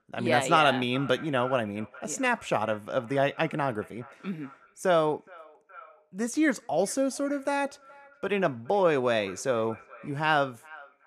I mean, yeah, that's not yeah. a meme, but you know what I mean. A yeah. snapshot of, of the I- iconography. Mm-hmm. So this year's also sort of that, but in a boy way. So you have